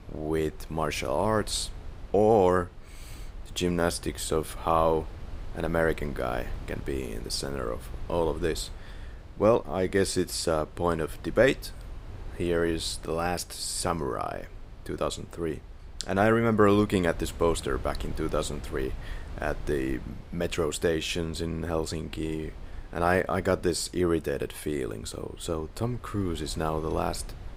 with martial arts or the gymnastics of how an American guy can be in the center of all of this. Well, I guess it's a point of debate. Here is The Last Samurai, 2003. And I remember looking at this poster back in 2003 at the metro stations in Helsinki, and I, I got this irritated feeling. So, so, Tom Cruise is now the last